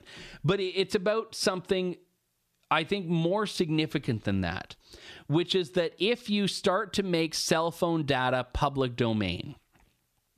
But it's about something I think more significant than that, which is that if you start to make cell phone data public domain,